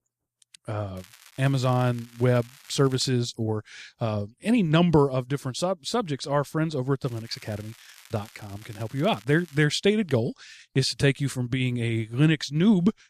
Amazon Web Services or uh, any number of different sub- subjects, our friends over at the LinuxAcademy.com can help you out. Their, their stated goal is to take you from being a Linux noob